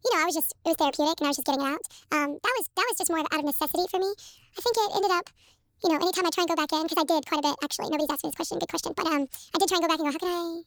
you know, I was just, it was therapeutic and I was just getting it out. Um, that was, that was just more of out of necessity for me. I think it ended up, you know, anytime I try and go back in, cause I did quite a bit, actually, nobody's asked me this question. Good question. But, um, I did try and go back and go, how could I,